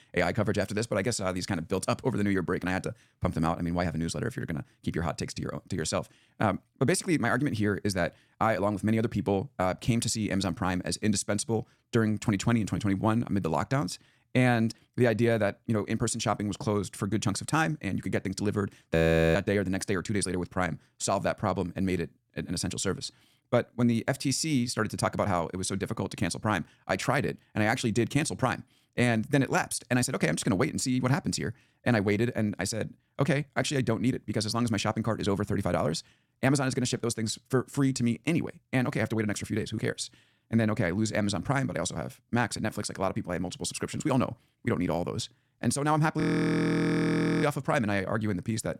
AI coverage after this. But I guess uh, these kind of built up over the New Year break, and I had to pump them out. I mean, why have a newsletter if you're going to keep your hot takes to your own, to yourself? Um, but basically, my argument here is that I, along with many other people, uh, came to see Amazon Prime as indispensable during 2020 and 2021 amid the lockdowns, and the idea that you know in person shopping was closed for good chunks of time and you could get things delivered that day or the next day or two days later with prime solved that problem and made it an, an essential service but when the ftc started to talk about how it was so difficult to cancel prime i tried it and i actually did cancel prime and then it lapsed and i said okay i'm just going to wait and see what happens here and i waited and i said Okay, actually, I don't need it because as long as my shopping cart is over thirty-five dollars, Amazon is going to ship those things for free to me anyway. And okay, I have to wait an extra few days. Who cares? And then okay, I lose Amazon Prime, but I also have Max and Netflix. Like a lot of people, I had multiple subscriptions. We all know we don't need all those. And so now I'm happily off of Prime. And I argue in the piece that